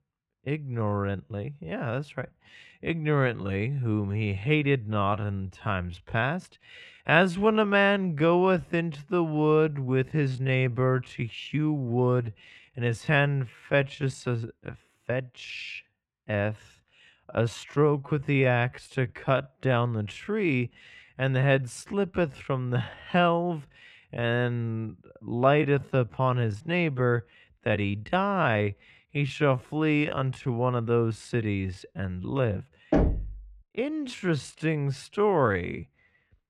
Ignorantly, yeah, that's right. Ignorantly, whom he hated not in times past. As when a man goeth into the wood with his neighbor to hew wood, and his hand fetches a, fetcheth a stroke with the axe to cut down the tree, and the head slippeth from the helve and lighteth upon his neighbor, that he die, he shall flee unto one of those cities and live. Interesting story